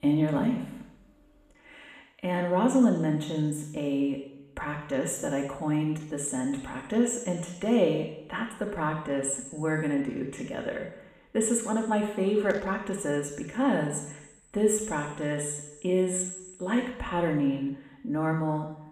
and your life. And Rosalind mentions a practice that I coined the send practice. And today, that's the practice we're going to do together. This is one of my favorite practices because this practice is like patterning normal